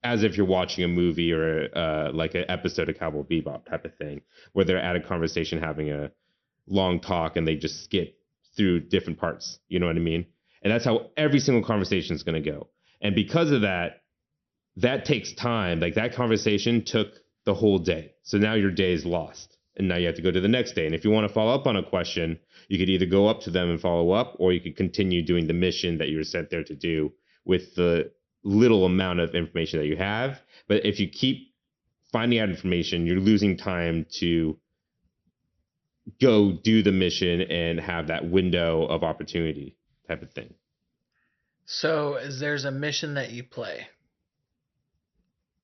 as if you're watching a movie or uh, like an episode of Cowboy Bebop type of thing where they're at a conversation having a. Long talk, and they just skip through different parts. You know what I mean? And that's how every single conversation is going to go. And because of that, that takes time. Like that conversation took the whole day. So now your day is lost. And now you have to go to the next day. And if you want to follow up on a question, you could either go up to them and follow up, or you could continue doing the mission that you were sent there to do with the little amount of information that you have. But if you keep finding out information, you're losing time to. Go do the mission and have that window of opportunity type of thing. So is there's a mission that you play?